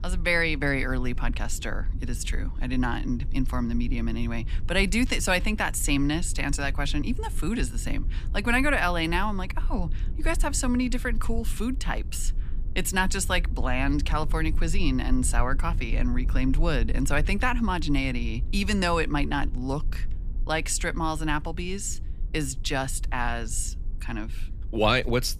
I was a very very early podcaster. It is true. I did not in, inform the medium in any way. But I do think so. I think that sameness to answer that question. Even the food is the same. Like when I go to LA now, I'm like, oh, you guys have so many different cool food types. It's not just like bland California cuisine and sour coffee and reclaimed wood. And so I think that homogeneity, even though it might not look like strip malls and Applebee's, is just as kind of why. What's the